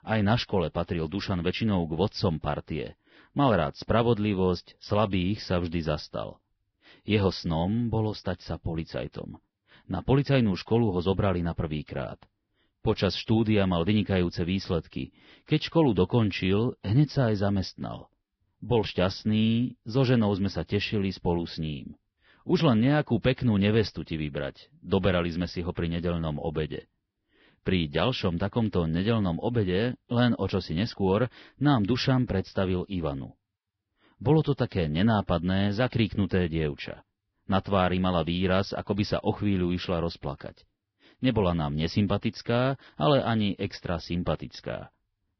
Aj na škole patril Dušan väčšinou k vodcom partie. Mal rád spravodlivosť, slabých sa vždy zastal. Jeho snom bolo stať sa policajtom. Na policajnú školu ho zobrali na prvý krát. Počas štúdia mal vynikajúce výsledky. Keď školu dokončil, hneď sa aj zamestnal bol šťastný, so ženou sme sa tešili spolu s ním. Už len nejakú peknú nevestu ti vybrať, doberali sme si ho pri nedelnom obede. Pri ďalšom takomto nedelnom obede, len o si neskôr, nám Dušan predstavil Ivanu. Bolo to také nenápadné, zakríknuté dievča. Na tvári mala výraz, ako by sa o chvíľu išla rozplakať. Nebola nám nesympatická, ale ani extra sympatická.